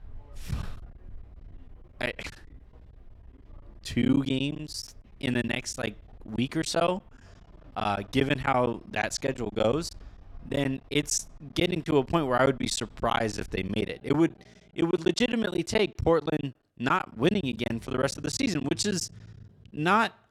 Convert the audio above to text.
two games in the next like week or so. Uh, given how that schedule goes, then it's getting to a point where I would be surprised if they made it. It would it would legitimately take Portland not winning again for the rest of the season, which is not